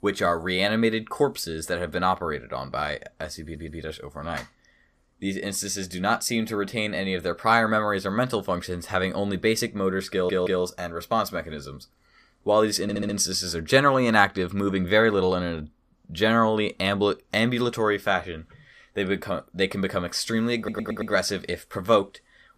which are reanimated corpses that have been operated on by SCP 049. These instances do not seem to retain any of their prior memories or mental functions, having only basic motor skills and response mechanisms. While these instances are generally inactive, moving very little and in a generally ambu- ambulatory fashion, they, become, they can become extremely aggressive if provoked